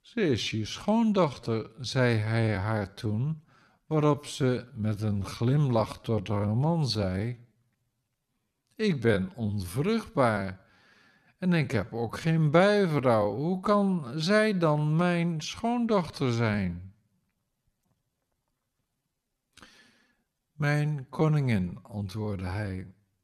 Ze is je schoondochter, zei hij haar toen, waarop ze met een glimlach tot haar man zei: Ik ben onvruchtbaar en ik heb ook geen bijvrouw. Hoe kan zij dan mijn schoondochter zijn? Mijn koningin, antwoordde hij: